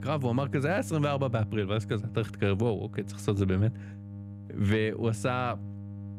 הוא אמר כזה היה 24 באפריל, ואז כזה, אתה הולך וואו, אוקיי, צריך לעשות את mm-hmm. זה באמת. והוא עשה...